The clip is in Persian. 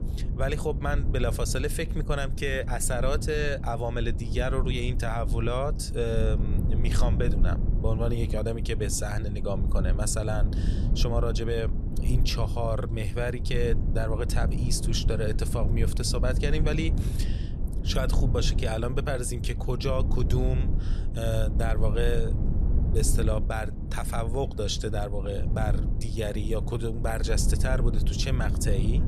ولی خب من بلافاصله فکر میکنم که اثرات عوامل دیگر رو روی این تحولات میخوام بدونم به عنوان یک آدمی که به صحنه نگاه میکنه مثلا شما راجع به این چهار محوری که در واقع تبعیض توش داره اتفاق میفته صحبت کردیم ولی شاید خوب باشه که الان بپرزیم که کجا کدوم در واقع به اصطلاح بر تفوق داشته در واقع بر دیگری یا کدوم برجسته تر بوده تو چه مقطعی